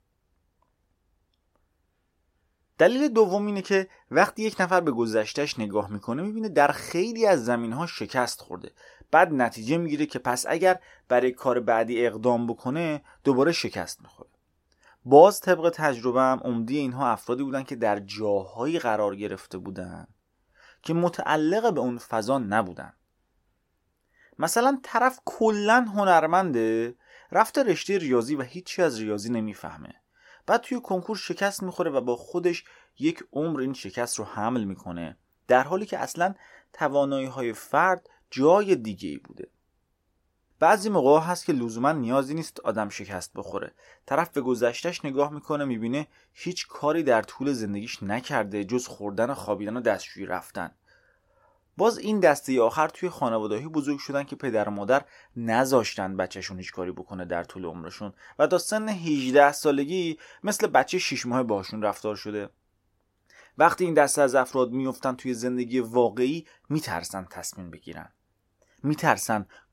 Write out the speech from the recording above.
دلیل دوم اینه که وقتی یک نفر به گذشتش نگاه میکنه میبینه در خیلی از زمین ها شکست خورده بعد نتیجه میگیره که پس اگر برای کار بعدی اقدام بکنه دوباره شکست میخوره باز طبق تجربه هم اینها افرادی بودن که در جاهایی قرار گرفته بودن که متعلق به اون فضا نبودن مثلا طرف کلن هنرمنده رفته رشته ریاضی و هیچی از ریاضی نمیفهمه بعد توی کنکور شکست میخوره و با خودش یک عمر این شکست رو حمل میکنه در حالی که اصلا توانایی های فرد جای دیگه ای بوده بعضی موقع هست که لزوما نیازی نیست آدم شکست بخوره طرف به گذشتش نگاه میکنه میبینه هیچ کاری در طول زندگیش نکرده جز خوردن و خوابیدن و دستشویی رفتن باز این دسته ای آخر توی خانوادههایی بزرگ شدن که پدر و مادر نذاشتند بچهشون هیچ کاری بکنه در طول عمرشون و تا سن 18 سالگی مثل بچه 6 ماه باشون رفتار شده وقتی این دسته از افراد میفتن توی زندگی واقعی میترسن تصمیم بگیرن میترسن